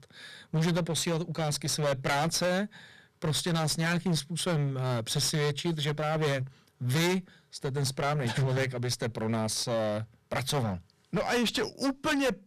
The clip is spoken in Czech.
Můžete posílat ukázky své práce, prostě nás nějakým způsobem přesvědčit, že právě vy jste ten správný člověk, abyste pro nás pracoval. No a ještě úplně